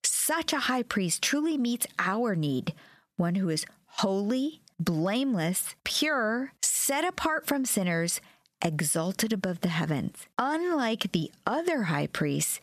Such a high priest truly meets our need, one who is holy, blameless, pure, set apart from sinners, exalted above the heavens. Unlike the other high priests,